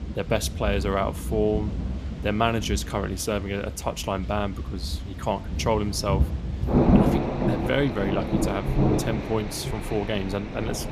Their best players are out of form. Their manager is currently serving a touchline ban because he can't control himself. And I think they're very, very lucky to have 10 points from four games. And, and let's